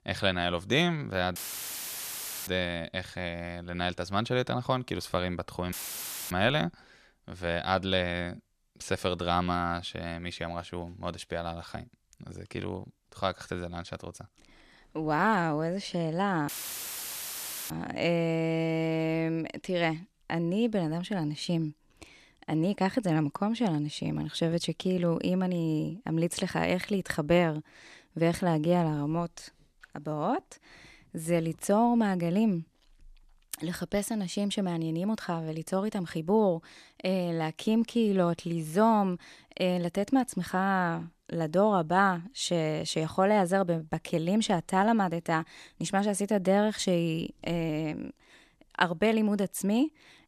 uh, לנהל עובדים ועד uh, איך uh, לנהל את הזמן שלי, יותר נכון, כאילו ספרים בתחומים האלה, ועד לספר דרמה שמישהי אמרה שהוא מאוד השפיע עליו על החיים. אז כאילו, תוכל לקחת את זה לאן שאת רוצה. וואו, איזה שאלה. Ee, תראה, אני בן אדם של אנשים. אני אקח את זה למקום של אנשים. אני חושבת שכאילו, אם אני אמליץ לך איך להתחבר ואיך להגיע לרמות הבאות, זה ליצור מעגלים. לחפש אנשים שמעניינים אותך וליצור איתם חיבור. להקים קהילות, ליזום, לתת מעצמך... לדור הבא, שיכול להיעזר בכלים שאתה למדת, נשמע שעשית דרך שהיא הרבה לימוד עצמי,